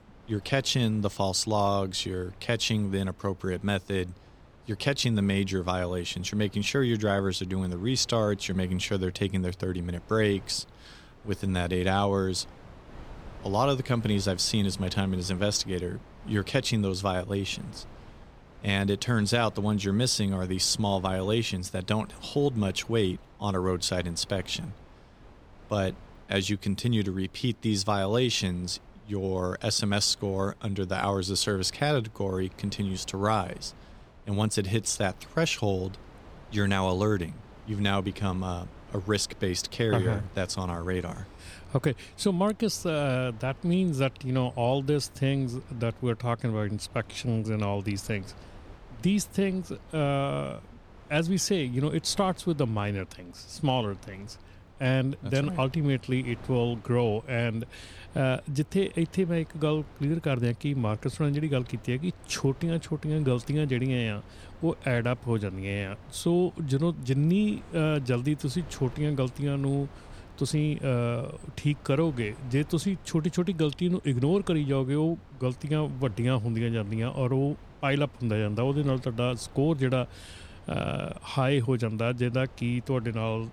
you're catching the false logs, you're catching the inappropriate method you're catching the major violations you're making sure your drivers are doing the restarts you're making sure they're taking their 30 minute breaks within that eight hours a lot of the companies i've seen as my time as an investigator you're catching those violations and it turns out the ones you're missing are these small violations that don't hold much weight on a roadside inspection but as you continue to repeat these violations your sms score under the hours of service category continues to rise and once it hits that threshold, you're now alerting. You've now become a, a risk-based carrier uh-huh. that's on our radar. Okay, so Marcus, uh, that means that you know all these things that we're talking about inspections and all these things. These things, uh as we say, you know, it starts with the minor things, smaller things. And then ultimately it will grow and ਜਿੱਥੇ ਇੱਥੇ ਮੈਂ ਇੱਕ ਗੱਲ clear ਕਰ ਦਿਆਂ ਕਿ marks ਨੇ ਜਿਹੜੀ ਗੱਲ ਕੀਤੀ ਹੈ ਕਿ ਛੋਟੀਆਂ ਛੋਟੀਆਂ ਗਲਤੀਆਂ ਜਿਹੜੀਆਂ ਆ ਉਹ ਐਡ ਅਪ ਹੋ ਜਾਂਦੀਆਂ ਆ ਸੋ ਜਦੋਂ ਜਿੰਨੀ ਜਲਦੀ ਤੁਸੀਂ ਛੋਟੀਆਂ ਗਲਤੀਆਂ ਨੂੰ ਤੁਸੀਂ ਠੀਕ ਕਰੋਗੇ ਜੇ ਤੁਸੀਂ ਛੋਟੀ ਛੋਟੀ ਗਲਤੀ ਨੂੰ ਇਗਨੋਰ ਕਰੀ ਜਾਓਗੇ ਉਹ ਗਲਤੀਆਂ ਵੱਡੀਆਂ ਹੁੰਦੀਆਂ ਜਾਂਦੀਆਂ ਔਰ ਉਹ ਪਾਈਲ ਅਪ ਹੁੰਦਾ hi uh, hojanda,